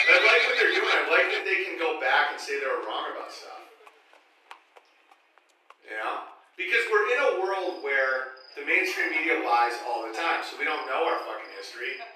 I like what they're doing. I like that they can go back and say they were wrong about stuff. You know? Because we're in a world where the mainstream media lies all the time. So we don't know our fucking history.